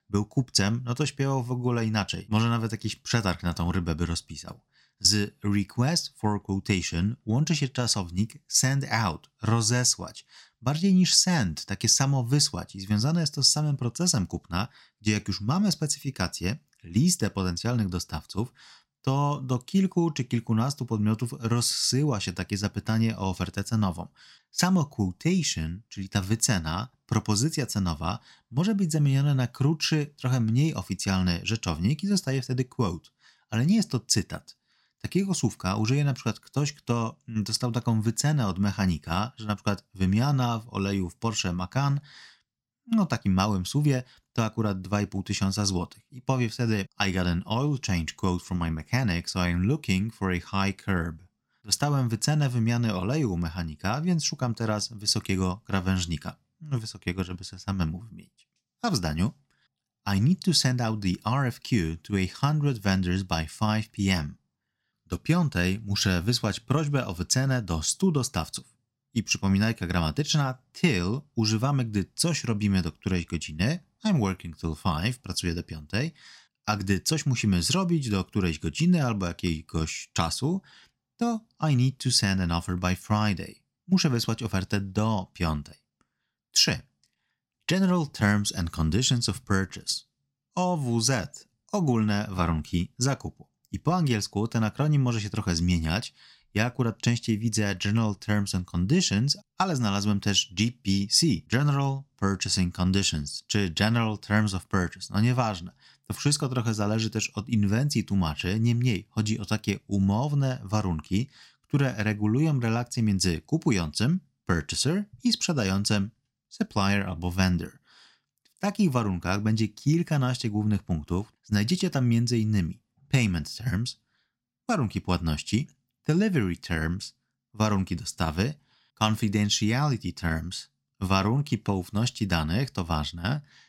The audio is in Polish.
był kupcem, no to śpiewał w ogóle inaczej. Może nawet jakiś przetarg na tą rybę by rozpisał. Z Request for Quotation łączy się czasownik send out, rozesłać. Bardziej niż send, takie samo wysłać, i związane jest to z samym procesem kupna, gdzie jak już mamy specyfikację, listę potencjalnych dostawców, to do kilku czy kilkunastu podmiotów rozsyła się takie zapytanie o ofertę cenową. Samo quotation, czyli ta wycena, propozycja cenowa, może być zamienione na krótszy, trochę mniej oficjalny rzeczownik i zostaje wtedy quote. Ale nie jest to cytat. Takiego słówka użyje na przykład ktoś, kto dostał taką wycenę od mechanika, że na przykład wymiana w oleju w Porsche Makan no takim małym suwie to akurat tysiąca zł. I powie wtedy: I got an oil change quote from my mechanic, so I'm looking for a high curb. Dostałem wycenę wymiany oleju u mechanika, więc szukam teraz wysokiego krawężnika. Wysokiego, żeby se samemu wymieć. A w zdaniu: I need to send out the RFQ to a hundred vendors by 5 p.m. Do piątej muszę wysłać prośbę o wycenę do 100 dostawców. I przypominajka gramatyczna, till używamy, gdy coś robimy do którejś godziny. I'm working till 5. Pracuję do piątej. A gdy coś musimy zrobić do którejś godziny albo jakiegoś czasu, to I need to send an offer by Friday. Muszę wysłać ofertę do piątej. 3. General Terms and Conditions of Purchase. OWZ. Ogólne warunki zakupu. I po angielsku ten akronim może się trochę zmieniać. Ja akurat częściej widzę General Terms and Conditions, ale znalazłem też GPC, General Purchasing Conditions, czy General Terms of Purchase. No nieważne. To wszystko trochę zależy też od inwencji tłumaczy, niemniej chodzi o takie umowne warunki, które regulują relacje między kupującym, purchaser, i sprzedającym, supplier albo vendor. W takich warunkach będzie kilkanaście głównych punktów. Znajdziecie tam m.in payment terms warunki płatności delivery terms warunki dostawy confidentiality terms warunki poufności danych to ważne